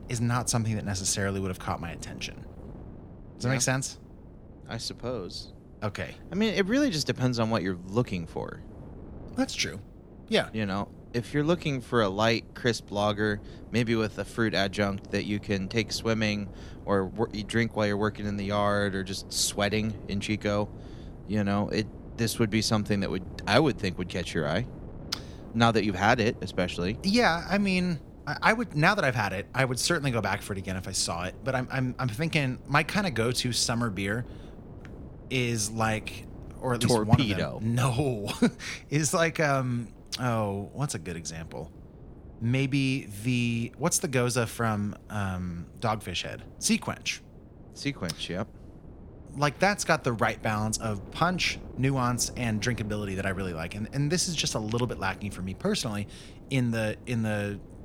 is not something that necessarily would have caught my attention. Does yeah. that make sense? I suppose. Okay. I mean, it really just depends on what you're looking for. That's true. Yeah. You know, if you're looking for a light, crisp lager, maybe with a fruit adjunct that you can take swimming or wor- you drink while you're working in the yard or just sweating in Chico, you know, it this would be something that would I would think would catch your eye. Now that you've had it, especially. Yeah. I mean, I, I would. Now that I've had it, I would certainly go back for it again if I saw it. But I'm I'm, I'm thinking my kind of go-to summer beer. Is like or at least one of them, no is like um oh what's a good example? Maybe the what's the goza from um dogfish head? Sequench, sequench, yep. Like that's got the right balance of punch, nuance, and drinkability that I really like. And and this is just a little bit lacking for me personally in the in the